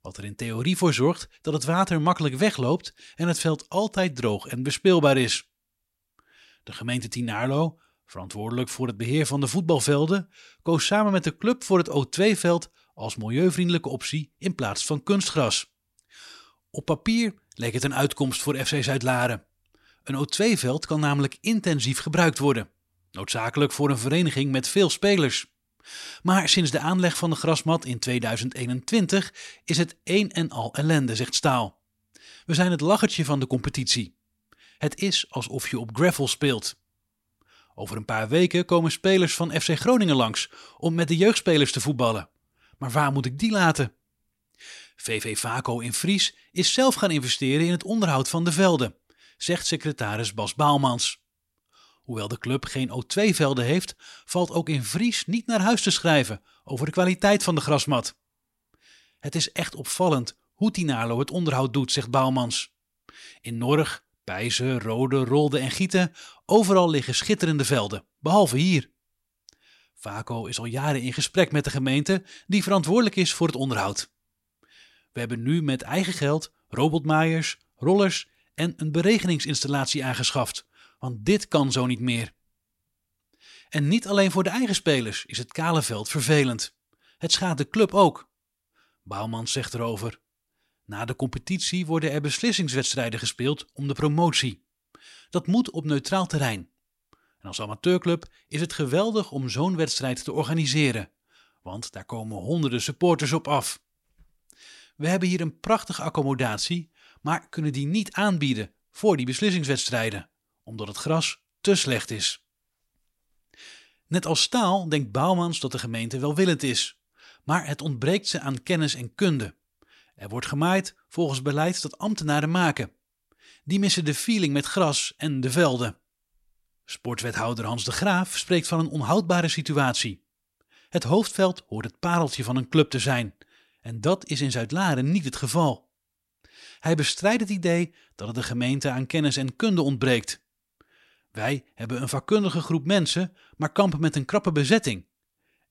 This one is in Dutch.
Wat er in theorie voor zorgt dat het water makkelijk wegloopt en het veld altijd droog en bespeelbaar is. De gemeente Tinarlo, verantwoordelijk voor het beheer van de voetbalvelden, koos samen met de club voor het O2-veld als milieuvriendelijke optie in plaats van kunstgras. Op papier leek het een uitkomst voor FC Zuid-Laren. Een O2-veld kan namelijk intensief gebruikt worden, noodzakelijk voor een vereniging met veel spelers. Maar sinds de aanleg van de Grasmat in 2021 is het een en al ellende, zegt Staal. We zijn het lachertje van de competitie. Het is alsof je op Gravel speelt. Over een paar weken komen spelers van FC Groningen langs om met de jeugdspelers te voetballen. Maar waar moet ik die laten? VV Vaco in Fries is zelf gaan investeren in het onderhoud van de velden, zegt secretaris Bas Baalmans. Hoewel de club geen O2-velden heeft, valt ook in Vries niet naar huis te schrijven over de kwaliteit van de grasmat. Het is echt opvallend hoe Tinalo het onderhoud doet, zegt Bouwmans. In Norg, Pijzen, Rode, Rolde en Gieten, overal liggen schitterende velden, behalve hier. Vaco is al jaren in gesprek met de gemeente die verantwoordelijk is voor het onderhoud. We hebben nu met eigen geld robotmaaiers, rollers en een beregeningsinstallatie aangeschaft. Want dit kan zo niet meer. En niet alleen voor de eigen spelers is het kale veld vervelend. Het schaadt de club ook. Bouwman zegt erover: Na de competitie worden er beslissingswedstrijden gespeeld om de promotie. Dat moet op neutraal terrein. En als amateurclub is het geweldig om zo'n wedstrijd te organiseren. Want daar komen honderden supporters op af. We hebben hier een prachtige accommodatie, maar kunnen die niet aanbieden voor die beslissingswedstrijden omdat het gras te slecht is. Net als staal denkt Bouwmans dat de gemeente welwillend is, maar het ontbreekt ze aan kennis en kunde. Er wordt gemaaid volgens beleid dat ambtenaren maken. Die missen de feeling met gras en de velden. Sportwethouder Hans de Graaf spreekt van een onhoudbare situatie. Het hoofdveld hoort het pareltje van een club te zijn, en dat is in Zuid-Laren niet het geval. Hij bestrijdt het idee dat het de gemeente aan kennis en kunde ontbreekt. Wij hebben een vakkundige groep mensen, maar kampen met een krappe bezetting.